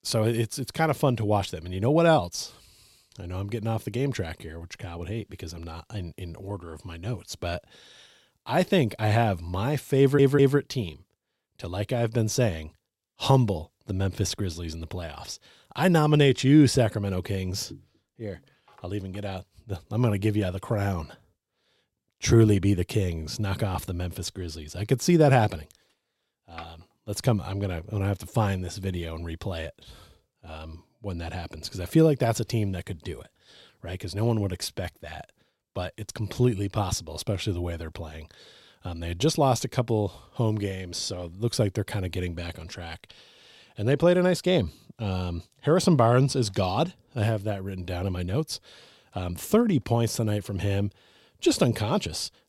so it's, it's kind of fun to watch them. And you know what else? I know I'm getting off the game track here, which Kyle would hate because I'm not in, in order of my notes. But I think I have my favorite team to, like I've been saying, humble the Memphis Grizzlies in the playoffs. I nominate you, Sacramento Kings. Here. I'll even get out, the, I'm going to give you the crown. Truly be the Kings, knock off the Memphis Grizzlies. I could see that happening. Um, let's come, I'm going to I'm to have to find this video and replay it um, when that happens, because I feel like that's a team that could do it, right? Because no one would expect that, but it's completely possible, especially the way they're playing. Um, they had just lost a couple home games, so it looks like they're kind of getting back on track. And they played a nice game. Um, Harrison Barnes is God. I have that written down in my notes. Um, 30 points tonight from him, just unconscious.